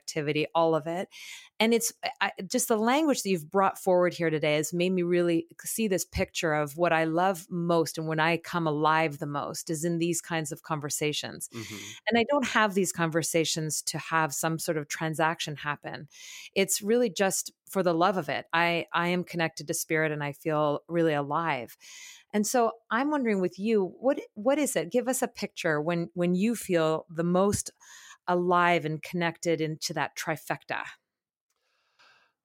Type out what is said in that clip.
All of it, and it's I, just the language that you've brought forward here today has made me really see this picture of what I love most and when I come alive the most is in these kinds of conversations. Mm-hmm. And I don't have these conversations to have some sort of transaction happen it's really just for the love of it i i am connected to spirit and i feel really alive and so i'm wondering with you what what is it give us a picture when when you feel the most alive and connected into that trifecta